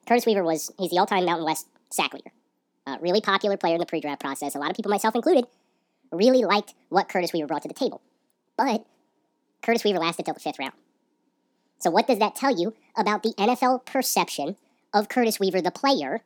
curtis weaver was he's the all-time mountain west sack leader a really popular player in the pre-draft process a lot of people myself included really liked what Curtis Weaver brought to the table. But Curtis Weaver lasted till the fifth round. So, what does that tell you about the NFL perception of Curtis Weaver, the player,